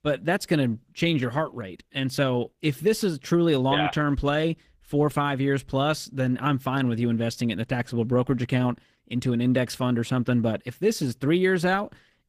but that's going to change your heart rate. And so if this is truly a long term yeah. play, four or five years plus then i'm fine with you investing in a taxable brokerage account into an index fund or something but if this is three years out